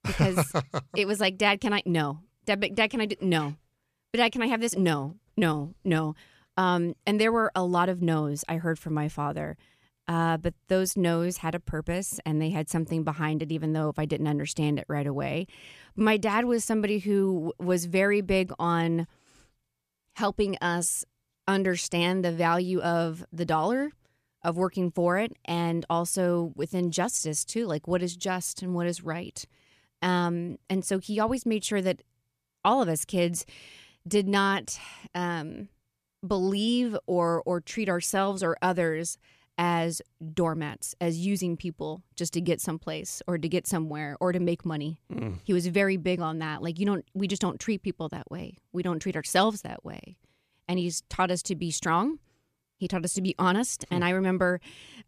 it was like, Dad, can I no. Dad, but dad can I do no. But dad, can I have this? No, no, no. Um, and there were a lot of no's I heard from my father. Uh, but those no's had a purpose and they had something behind it, even though if I didn't understand it right away. My dad was somebody who was very big on helping us understand the value of the dollar. Of working for it and also within justice, too, like what is just and what is right. Um, and so he always made sure that all of us kids did not um, believe or, or treat ourselves or others as doormats, as using people just to get someplace or to get somewhere or to make money. Mm. He was very big on that. Like, you don't, we just don't treat people that way. We don't treat ourselves that way. And he's taught us to be strong. He taught us to be honest. And I remember